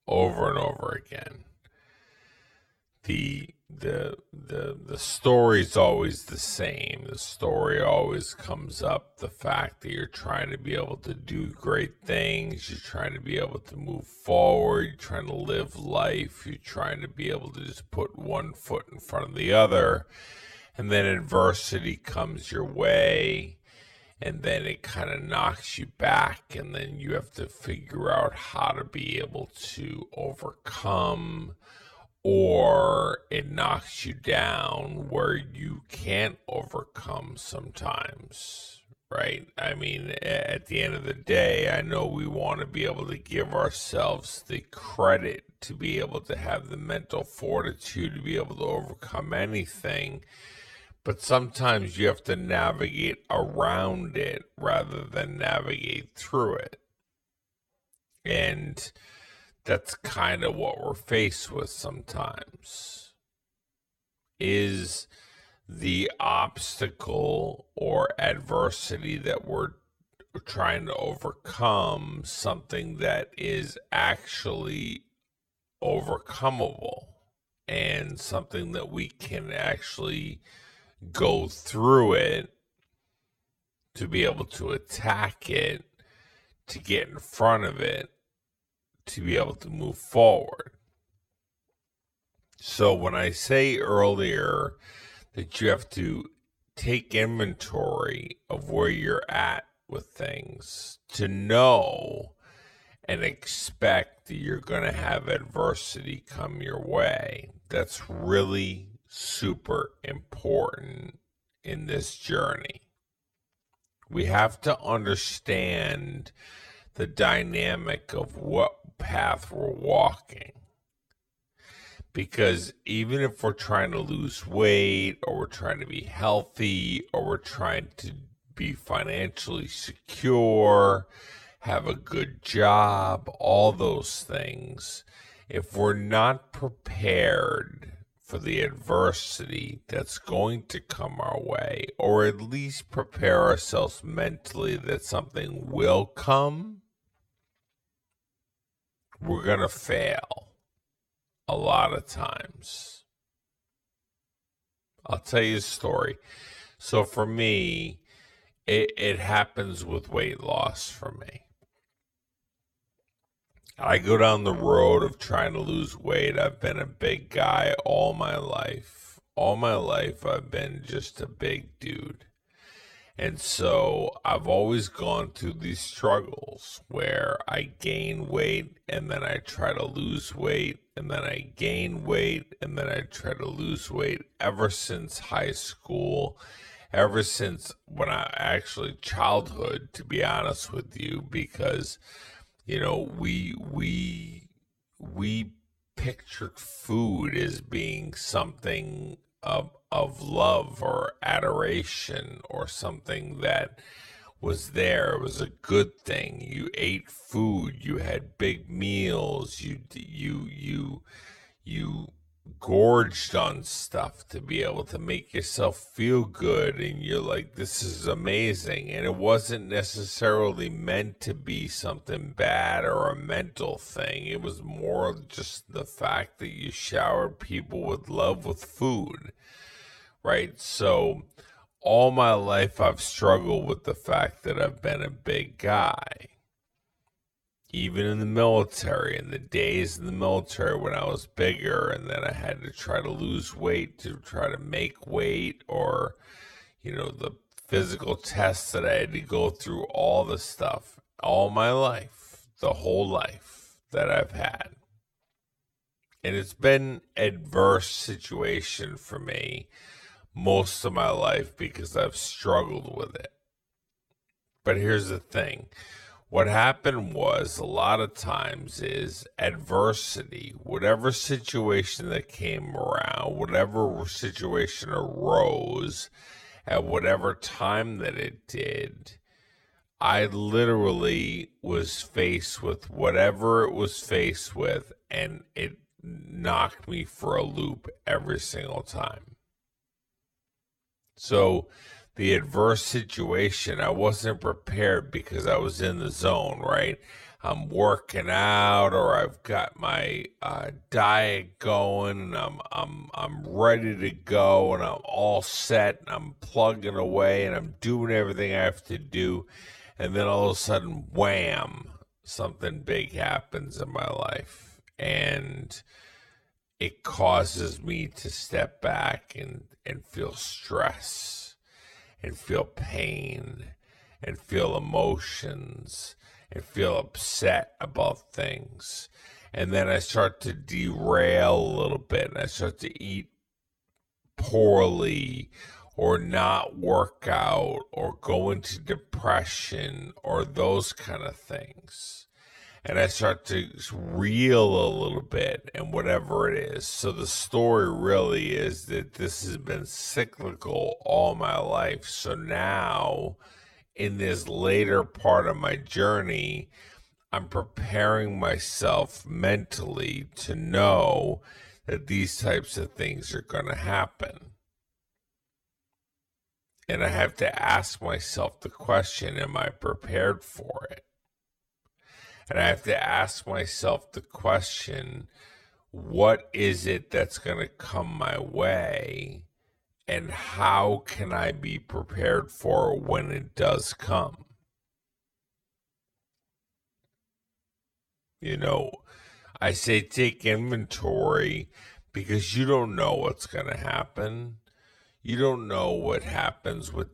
over and over again. The the the, the story is always the same. The story always comes up the fact that you're trying to be able to do great things, you're trying to be able to move forward, you're trying to live life, you're trying to be able to just put one foot in front of the other. And then adversity comes your way. And then it kind of knocks you back, and then you have to figure out how to be able to overcome, or it knocks you down where you can't overcome sometimes, right? I mean, at the end of the day, I know we want to be able to give ourselves the credit to be able to have the mental fortitude to be able to overcome anything, but sometimes you have to navigate around it rather than navigate through it. And that's kind of what we're faced with sometimes. Is the obstacle or adversity that we're trying to overcome something that is actually overcomeable and something that we can actually go through it to be able to attack it to get in front of it to be able to move forward. So when I say earlier that you have to take inventory of where you're at with things to know and expect that you're going to have adversity come your way, that's really super important in this journey. We have to understand the dynamic of what path we're walking. Because even if we're trying to lose weight or we're trying to be healthy or we're trying to be financially secure, have a good job, all those things, if we're not prepared for the adversity that's going to come our way, or at least prepare ourselves mentally that something will come, we're going to fail a lot of times. I'll tell you a story. So for me, it, it happens with weight loss for me. I go down the road of trying to lose weight. I've been a big guy all my life. All my life, I've been just a big dude. And so I've always gone through these struggles where I gain weight and then I try to lose weight and then I gain weight and then I try to lose weight ever since high school, ever since when I actually childhood, to be honest with you, because, you know, we, we, we, pictured food as being something of, of love or adoration or something that was there. It was a good thing. You ate food. You had big meals. You you you you gorged on stuff to be able to make yourself feel good and you're like, this is amazing. And it wasn't necessarily meant to be something bad or a mental thing. It was more just the fact that you showered people with love with food. Right. So all my life I've struggled with the fact that I've been a big guy. Even in the military, in the days in the military when I was bigger and then I had to try to lose weight to try to make weight or you know, the physical tests that I had to go through, all this stuff, all my life, the whole life that I've had. And it's been adverse situation for me most of my life because I've struggled with it. But here's the thing. What happened was a lot of times is adversity, whatever situation that came around, whatever situation arose, at whatever time that it did, I literally was faced with whatever it was faced with and it knocked me for a loop every single time. So the adverse situation, I wasn't prepared because I was in the zone, right? I'm working out, or I've got my uh, diet going, and I'm, I'm I'm ready to go, and I'm all set, and I'm plugging away, and I'm doing everything I have to do, and then all of a sudden, wham, something big happens in my life, and it causes me to step back and and feel stress, and feel pain, and feel emotions, and feel upset about things, and then I start to derail a little bit, and I start to eat. Poorly, or not work out, or go into depression, or those kind of things. And I start to reel a little bit, and whatever it is. So, the story really is that this has been cyclical all my life. So, now in this later part of my journey, I'm preparing myself mentally to know that these types of things are going to happen. And I have to ask myself the question Am I prepared for it? And I have to ask myself the question What is it that's going to come my way? And how can I be prepared for it when it does come? You know, I say take inventory because you don't know what's gonna happen. You don't know what happens with